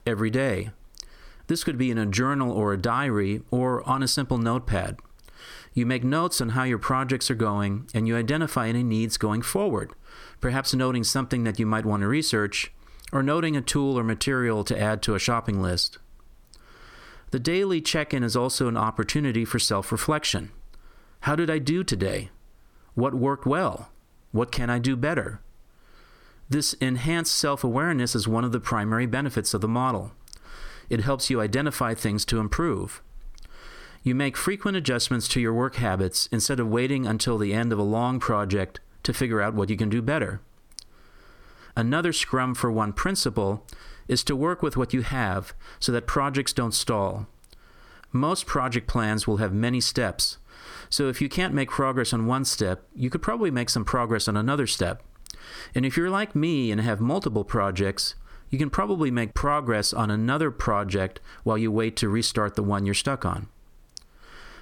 every day. This could be in a journal or a diary or on a simple notepad. You make notes on how your projects are going and you identify any needs going forward. Perhaps noting something that you might want to research, or noting a tool or material to add to a shopping list. The daily check in is also an opportunity for self reflection How did I do today? What worked well? What can I do better? This enhanced self awareness is one of the primary benefits of the model. It helps you identify things to improve. You make frequent adjustments to your work habits instead of waiting until the end of a long project. To figure out what you can do better, another Scrum for One principle is to work with what you have so that projects don't stall. Most project plans will have many steps, so if you can't make progress on one step, you could probably make some progress on another step. And if you're like me and have multiple projects, you can probably make progress on another project while you wait to restart the one you're stuck on.